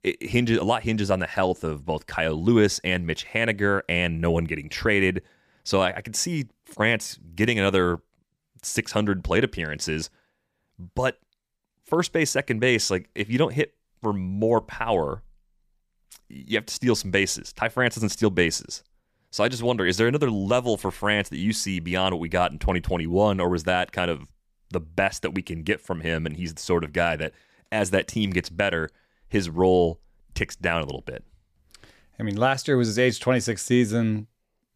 It hinges a lot hinges on the health of both Kyle Lewis and Mitch Haniger, and no one getting traded. So I, I could see France getting another 600 plate appearances, but first base, second base, like if you don't hit for more power, you have to steal some bases. Ty France doesn't steal bases, so I just wonder: is there another level for France that you see beyond what we got in 2021, or was that kind of the best that we can get from him? And he's the sort of guy that, as that team gets better his role ticks down a little bit. I mean last year was his age 26 season.